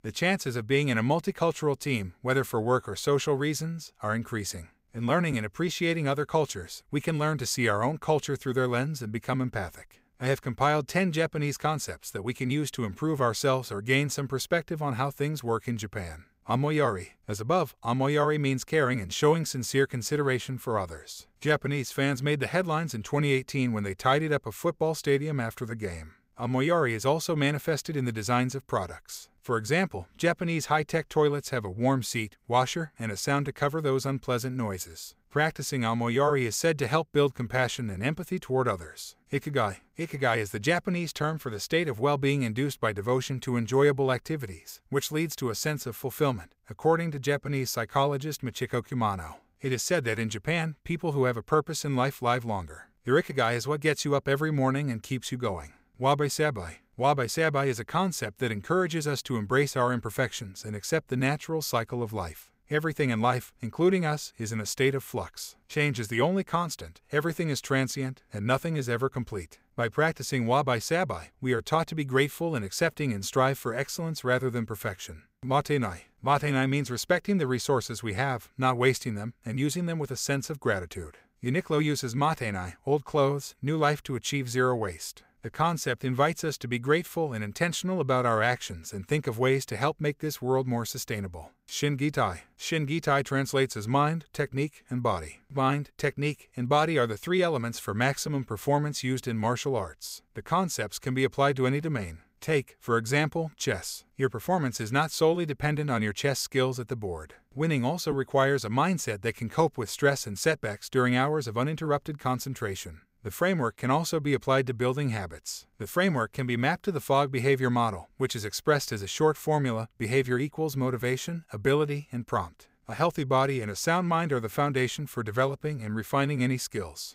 The chances of being in a multicultural team, whether for work or social reasons, are increasing. In learning and appreciating other cultures, we can learn to see our own culture through their lens and become empathic. I have compiled 10 Japanese concepts that we can use to improve ourselves or gain some perspective on how things work in Japan. Amoyari. As above, Amoyari means caring and showing sincere consideration for others. Japanese fans made the headlines in 2018 when they tidied up a football stadium after the game. Amoyari is also manifested in the designs of products. For example, Japanese high-tech toilets have a warm seat, washer, and a sound to cover those unpleasant noises. Practicing amoyari is said to help build compassion and empathy toward others. Ikigai. Ikigai is the Japanese term for the state of well-being induced by devotion to enjoyable activities, which leads to a sense of fulfillment, according to Japanese psychologist Michiko Kumano. It is said that in Japan, people who have a purpose in life live longer. Your ikigai is what gets you up every morning and keeps you going. Wabi sabi. Wabi sabi is a concept that encourages us to embrace our imperfections and accept the natural cycle of life. Everything in life, including us, is in a state of flux. Change is the only constant. Everything is transient, and nothing is ever complete. By practicing wabi sabi, we are taught to be grateful and accepting, and strive for excellence rather than perfection. Matenai. Matenai means respecting the resources we have, not wasting them, and using them with a sense of gratitude. Uniqlo uses matenai, old clothes, new life, to achieve zero waste. The concept invites us to be grateful and intentional about our actions and think of ways to help make this world more sustainable. Shin Gitae. Shin Tai translates as mind, technique, and body. Mind, technique, and body are the three elements for maximum performance used in martial arts. The concepts can be applied to any domain. Take, for example, chess. Your performance is not solely dependent on your chess skills at the board, winning also requires a mindset that can cope with stress and setbacks during hours of uninterrupted concentration. The framework can also be applied to building habits. The framework can be mapped to the fog behavior model, which is expressed as a short formula behavior equals motivation, ability, and prompt. A healthy body and a sound mind are the foundation for developing and refining any skills.